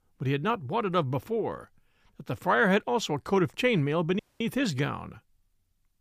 what he had not wotted of before that the friar had also a coat of chain mail beneath his gown.